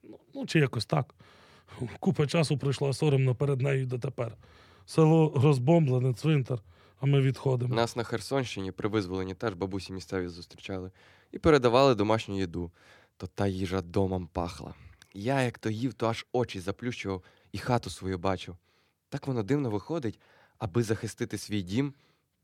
Ну чи якось так. Купа часу пройшла соромно перед нею до тепер. Село розбомблене, цвинтар, а ми відходимо. Нас на Херсонщині при визволенні теж бабусі місцеві зустрічали і передавали домашню їду. То та їжа домом пахла. Я як то їв, то аж очі заплющував і хату свою бачив. Так воно дивно виходить, аби захистити свій дім.